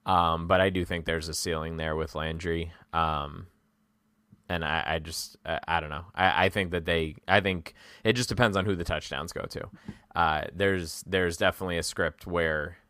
Um, but I do think there's a ceiling there with Landry. Um, and I, I just, I, I don't know. I, I think that they, I think it just depends on who the touchdowns go to. Uh, there's, there's definitely a script where